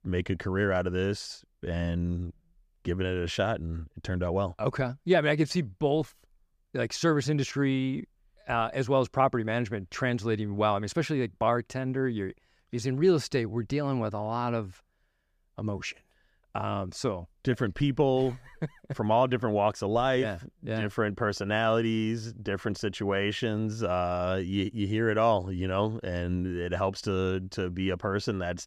make a career out of this and giving it a shot, and it turned out well. Okay. Yeah, I mean, I could see both, like service industry, uh, as well as property management, translating well. I mean, especially like bartender. you're Because in real estate, we're dealing with a lot of emotion. Um, so different people from all different walks of life, yeah, yeah. different personalities, different situations. Uh, you, you hear it all, you know. And it helps to to be a person that's